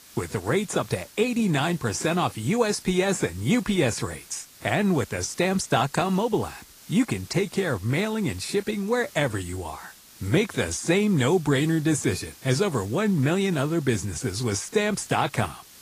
With rates up to 89% off USPS and UPS rates. And with the Stamps.com mobile app, you can take care of mailing and shipping wherever you are. Make the same no brainer decision as over 1 million other businesses with Stamps.com.